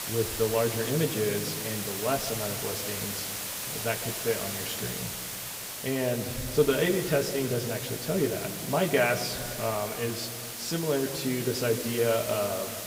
with the larger images and the less amount of listings uh, that could fit on your screen? And so the A/B testing doesn't actually tell you that. My guess um, is similar to this idea of